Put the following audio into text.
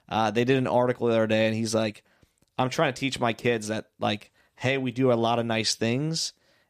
uh they did an article the other day and he's like I'm trying to teach my kids that, like, hey, we do a lot of nice things